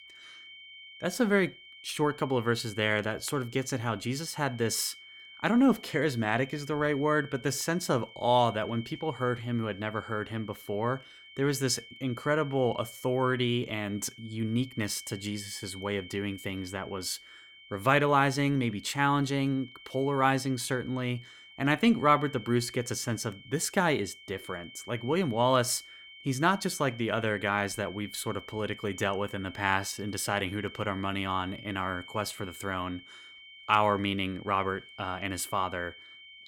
That's a very short couple of verses there that sort of gets at how Jesus had this I don't know if charismatic is the right word but the sense of awe that when people heard him who had never heard him before there was this incredible authority and uniqueness to Jesus's way of doing things that was revitalizing maybe challenging polarizing certainly and I think Robert the Bruce gets a sense of this guy is different like William Wallace he's not just like the other guys that we've sort of politically dealt with in the past in deciding who to put our money on in our quest for the throne our meaning, Robert uh, and his father,